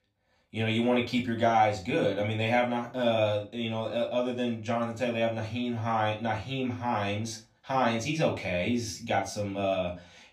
you know, you want to keep your guys good, I mean, they have not, uh, you know, other than Jonathan Taylor, they have Naheem Hines, Naheem Himes, Hines he's okay, he's got some, uh,